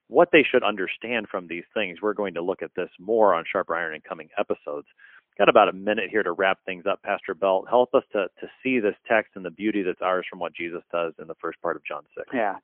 what they should understand from these things. We're going to look at this more on Sharp Iron in coming episodes. Got about a minute here to wrap things up, Pastor Belt. Help us to, to see this text and the beauty that's ours from what Jesus does in the first part of John six. Yeah,